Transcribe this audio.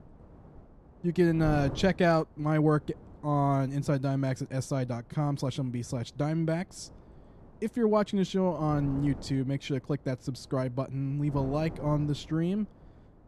you can uh check out my work on inside dimax at si.com slash m b slash dimax if you're watching the show on YouTube, make sure to click that subscribe button, leave a like on the stream,